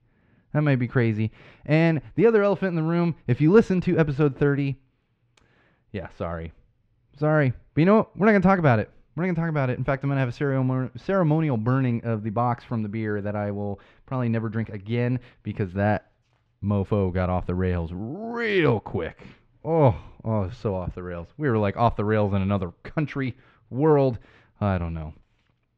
That might be crazy. And the other elephant in the room, if you listen to episode 30, yeah, sorry, sorry, but you know what? We're not going to talk about it. We're not going to talk about it. In fact, I'm going to have a ceremonial burning of the box from the beer that I will probably never drink again because that mofo got off the rails real quick oh, oh so off the rails we were like off the rails in another country world i don't know